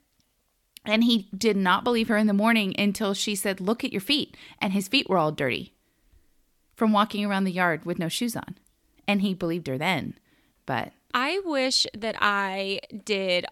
and he did not believe her in the morning until she said, Look at your feet. And his feet were all dirty from walking around the yard with no shoes on. And he believed her then. But I wish that I did